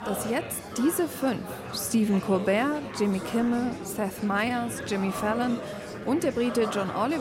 Dass jetzt diese fünf: Stephen Colbert, Jimmy Kimmel, Seth Myers, Jimmy Fallon. Und der Brite John